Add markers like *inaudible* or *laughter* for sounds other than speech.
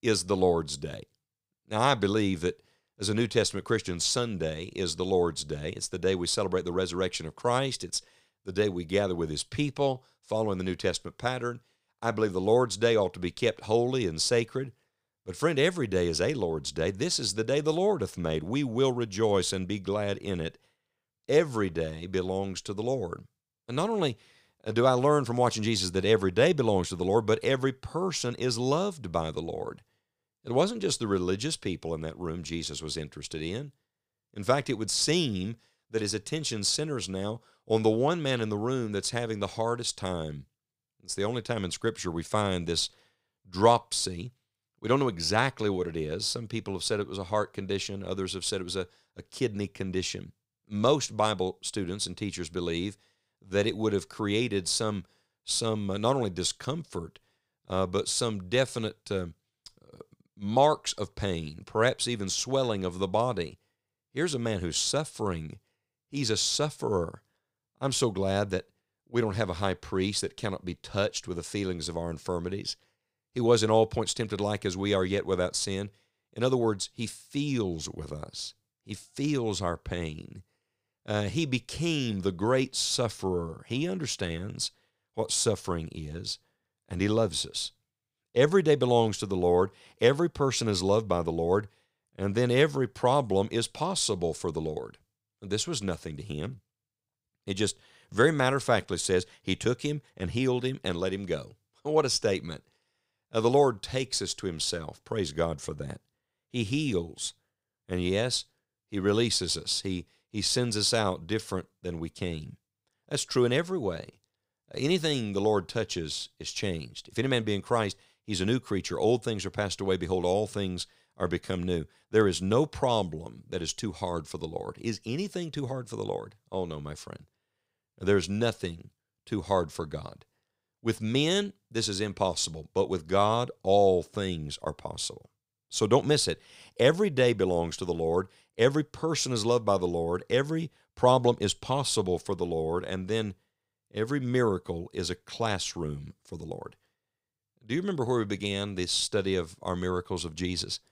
is the Lord's day. Now, I believe that. As a New Testament Christian, Sunday is the Lord's Day. It's the day we celebrate the resurrection of Christ. It's the day we gather with His people following the New Testament pattern. I believe the Lord's Day ought to be kept holy and sacred. But friend, every day is a Lord's Day. This is the day the Lord hath made. We will rejoice and be glad in it. Every day belongs to the Lord. And not only do I learn from watching Jesus that every day belongs to the Lord, but every person is loved by the Lord. It wasn't just the religious people in that room. Jesus was interested in. In fact, it would seem that his attention centers now on the one man in the room that's having the hardest time. It's the only time in Scripture we find this dropsy. We don't know exactly what it is. Some people have said it was a heart condition. Others have said it was a, a kidney condition. Most Bible students and teachers believe that it would have created some some uh, not only discomfort, uh, but some definite. Uh, Marks of pain, perhaps even swelling of the body. Here's a man who's suffering. He's a sufferer. I'm so glad that we don't have a high priest that cannot be touched with the feelings of our infirmities. He was in all points tempted like as we are yet without sin. In other words, he feels with us, he feels our pain. Uh, he became the great sufferer. He understands what suffering is and he loves us. Every day belongs to the Lord. Every person is loved by the Lord. And then every problem is possible for the Lord. This was nothing to him. It just very matter-of-factly says, He took him and healed him and let him go. *laughs* what a statement. Uh, the Lord takes us to Himself. Praise God for that. He heals. And yes, He releases us. He, he sends us out different than we came. That's true in every way. Anything the Lord touches is changed. If any man be in Christ, He's a new creature. Old things are passed away. Behold, all things are become new. There is no problem that is too hard for the Lord. Is anything too hard for the Lord? Oh, no, my friend. There's nothing too hard for God. With men, this is impossible, but with God, all things are possible. So don't miss it. Every day belongs to the Lord, every person is loved by the Lord, every problem is possible for the Lord, and then every miracle is a classroom for the Lord. Do you remember where we began this study of our miracles of Jesus?